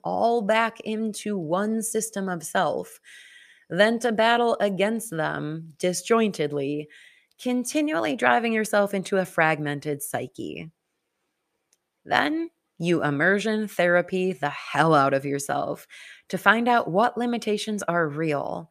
all back into one system of self than to battle against them disjointedly. Continually driving yourself into a fragmented psyche. Then you immersion therapy the hell out of yourself to find out what limitations are real